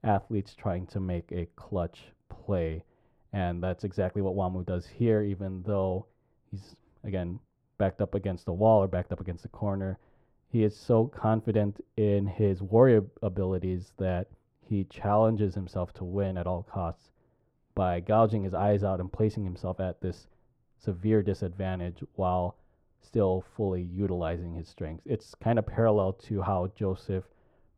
athletes trying to make a clutch play and that's exactly what wamu does here even though he's again backed up against the wall or backed up against the corner he is so confident in his warrior abilities that he challenges himself to win at all costs by gouging his eyes out and placing himself at this severe disadvantage while still fully utilizing his strengths it's kind of parallel to how joseph